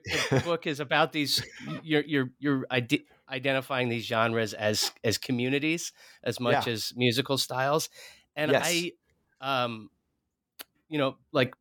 book is about these, you're, you're, you're ide- identifying these genres as, as communities as much yeah. as musical styles. And yes. I, um, you know, like